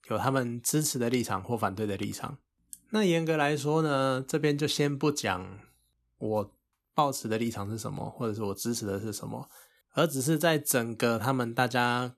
有他们支持的立场或反对的立场。那严格来说呢，这边就先不讲我抱持的立场是什么，或者是我支持的是什么，而只是在整个他们大家